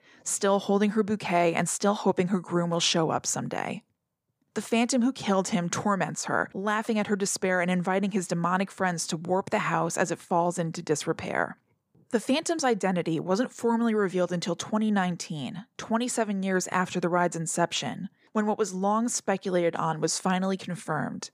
still holding her bouquet and still hoping her groom will show up someday. The phantom who killed him torments her, laughing at her despair and inviting his demonic friends to warp the house as it falls into disrepair. The Phantom's identity wasn't formally revealed until 2019, 27 years after the ride's inception, when what was long speculated on was finally confirmed.